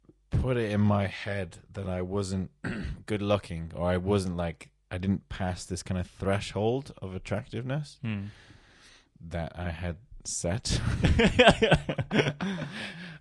put it in my head that I wasn't good looking or I wasn't like I didn't pass this kind of threshold of attractiveness mm. that I had set